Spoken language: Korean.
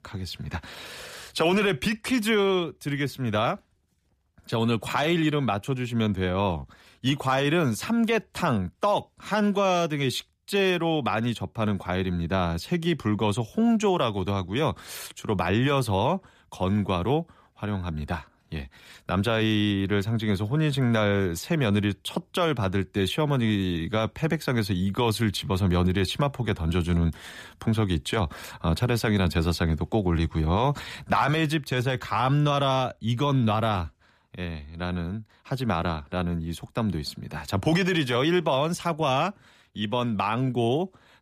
자 오늘의 빅퀴즈 드리겠습니다. 자, 오늘 과일 이름 맞춰주시면 돼요. 이 과일은 삼계탕, 떡, 한과 등의 식재로 많이 접하는 과일입니다. 색이 붉어서 홍조라고도 하고요. 주로 말려서 건과로 활용합니다. 예. 남자아이를 상징해서 혼인식날 새 며느리 첫절 받을 때 시어머니가 패백상에서 이것을 집어서 며느리의 심마폭에 던져주는 풍속이 있죠. 차례상이나 제사상에도 꼭 올리고요. 남의 집 제사에 감 놔라, 이건 놔라. 예, 라는, 하지 마라, 라는 이 속담도 있습니다. 자, 보기 드리죠. 1번 사과, 2번 망고,